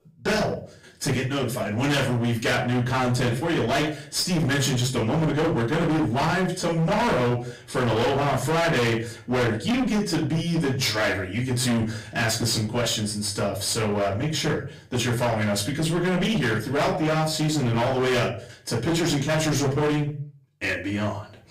bell to get notified whenever we've got new content for you like steve mentioned just a moment ago we're going to be live tomorrow for an aloha friday where you get to be the driver you get to ask us some questions and stuff so uh, make sure that you're following us because we're going to be here throughout the off season and all the way up to pitchers and catchers reporting and beyond